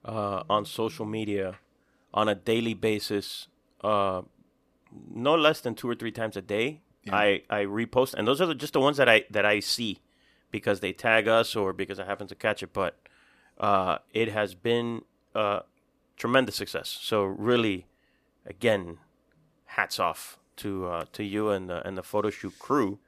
uh, on social media on a daily basis, uh, no less than two or three times a day. Yeah. I, I repost, and those are just the ones that I that I see because they tag us or because I happen to catch it, but. Uh, it has been a tremendous success. So, really, again, hats off to uh, to you and the and the photo shoot crew. Yeah,